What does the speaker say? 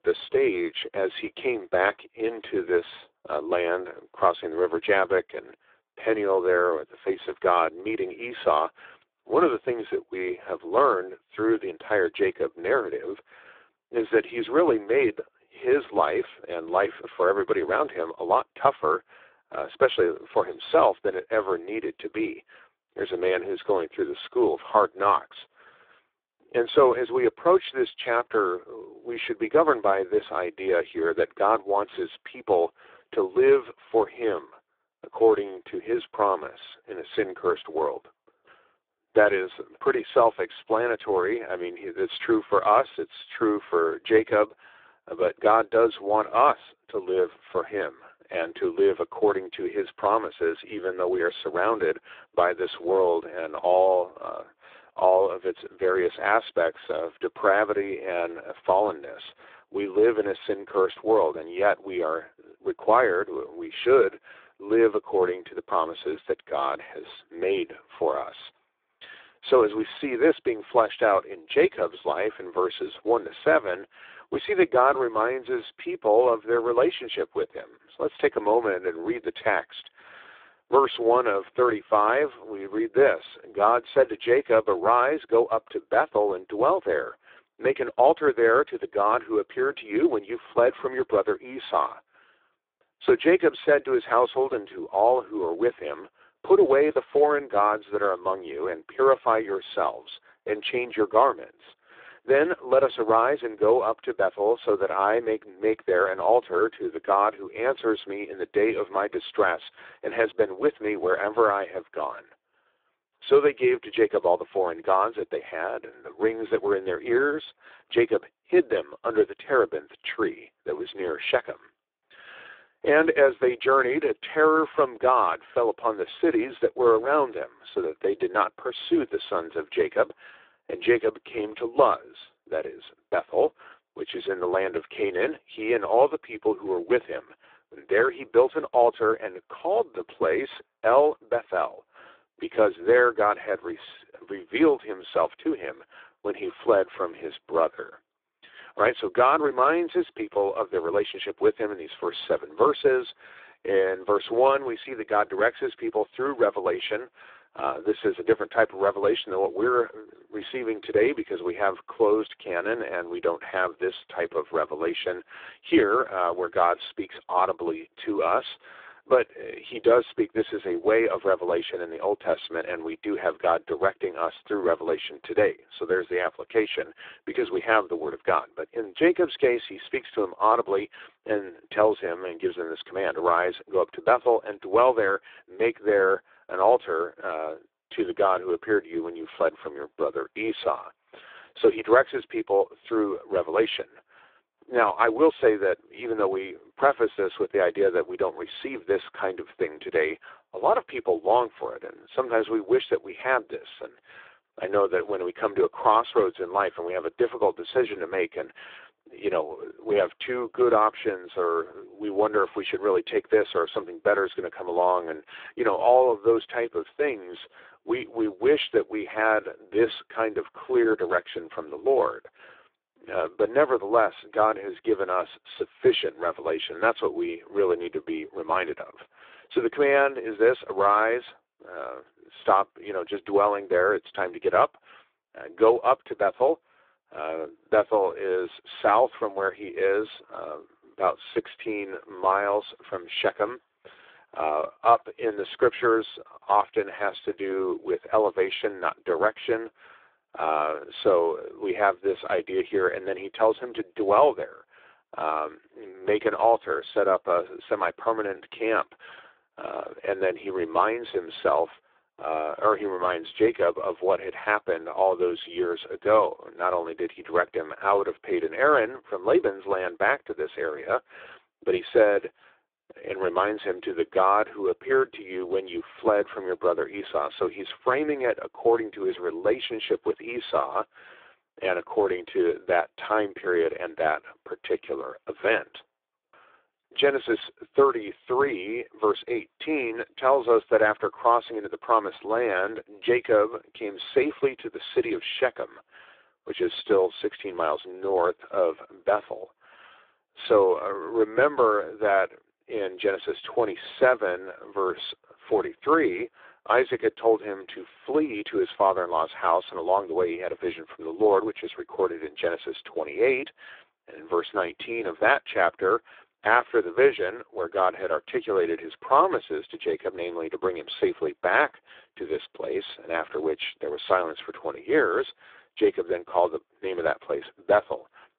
the stage as he came back into this uh, land, crossing the river Jabbok and Peniel there with the face of God, meeting Esau, one of the things that we have learned through the entire Jacob narrative is that he's really made his life and life for everybody around him a lot tougher, uh, especially for himself, than it ever needed to be. Here's a man who's going through the school of hard knocks. And so, as we approach this chapter, we should be governed by this idea here that God wants his people to live for him according to his promise in a sin cursed world. That is pretty self explanatory. I mean, that's true for us, it's true for Jacob, but God does want us to live for him and to live according to his promises, even though we are surrounded by this world and all. Uh, all of its various aspects of depravity and fallenness we live in a sin-cursed world and yet we are required we should live according to the promises that God has made for us so as we see this being fleshed out in Jacob's life in verses 1 to 7 we see that God reminds his people of their relationship with him so let's take a moment and read the text Verse one of 35, we read this: God said to Jacob, "Arise, go up to Bethel and dwell there. make an altar there to the God who appeared to you when you fled from your brother Esau. So Jacob said to his household and to all who are with him, Put away the foreign gods that are among you and purify yourselves, and change your garments. Then let us arise and go up to Bethel, so that I may make there an altar to the God who answers me in the day of my distress, and has been with me wherever I have gone. So they gave to Jacob all the foreign gods that they had, and the rings that were in their ears. Jacob hid them under the terebinth tree that was near Shechem. And as they journeyed, a terror from God fell upon the cities that were around them, so that they did not pursue the sons of Jacob. And Jacob came to Luz, that is Bethel, which is in the land of Canaan, he and all the people who were with him. And there he built an altar and called the place El Bethel, because there God had re- revealed himself to him when he fled from his brother. All right, so God reminds his people of their relationship with him in these first seven verses. In verse one, we see that God directs his people through revelation. Uh, this is a different type of revelation than what we're receiving today because we have closed canon and we don't have this type of revelation here uh, where God speaks audibly to us. But he does speak. This is a way of revelation in the Old Testament, and we do have God directing us through revelation today. So there's the application because we have the word of God. But in Jacob's case, he speaks to him audibly and tells him and gives him this command arise, go up to Bethel, and dwell there. Make there an altar uh, to the God who appeared to you when you fled from your brother Esau. So he directs his people through revelation. Now I will say that even though we preface this with the idea that we don't receive this kind of thing today a lot of people long for it and sometimes we wish that we had this and I know that when we come to a crossroads in life and we have a difficult decision to make and you know we have two good options or we wonder if we should really take this or if something better is going to come along and you know all of those type of things we we wish that we had this kind of clear direction from the Lord uh, but nevertheless god has given us sufficient revelation that's what we really need to be reminded of so the command is this arise uh, stop you know just dwelling there it's time to get up uh, go up to bethel uh, bethel is south from where he is uh, about 16 miles from shechem uh, up in the scriptures often has to do with elevation not direction uh, so we have this idea here, and then he tells him to dwell there, um, make an altar, set up a semi permanent camp. Uh, and then he reminds himself, uh, or he reminds Jacob, of what had happened all those years ago. Not only did he direct him out of Paden Aaron from Laban's land back to this area, but he said, and reminds him to the God who appeared to you when you fled from your brother Esau. So he's framing it according to his relationship with Esau and according to that time period and that particular event. Genesis 33, verse 18, tells us that after crossing into the promised land, Jacob came safely to the city of Shechem, which is still 16 miles north of Bethel. So remember that. In Genesis 27, verse 43, Isaac had told him to flee to his father in law's house, and along the way he had a vision from the Lord, which is recorded in Genesis 28. And in verse 19 of that chapter, after the vision where God had articulated his promises to Jacob, namely to bring him safely back to this place, and after which there was silence for 20 years, Jacob then called the name of that place Bethel,